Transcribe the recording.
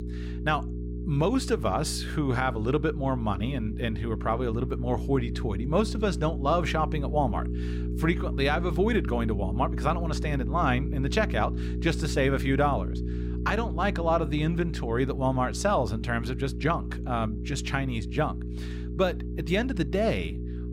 Now, most of us who have a little bit more money and, and who are probably a little bit more hoity toity, most of us don't love shopping at Walmart. Frequently, I've avoided going to Walmart because I don't want to stand in line in the checkout just to save a few dollars. I don't like a lot of the inventory that Walmart sells in terms of just junk, um, just Chinese junk. But at the end of the day,